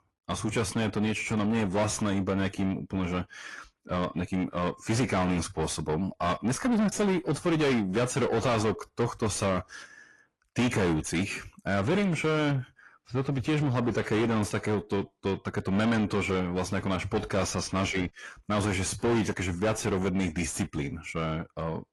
a súčasne je to niečo, čo nám nie je vlastné iba nejakým úplne, že uh, nejakým uh, fyzikálnym spôsobom. A dneska by sme chceli otvoriť aj viacero otázok tohto sa týkajúcich. A ja verím, že toto by tiež mohla byť také jeden z takého, to, to, takéto memento, že vlastne ako náš podcast sa snaží naozaj, že spojiť také, viacero vedných disciplín, že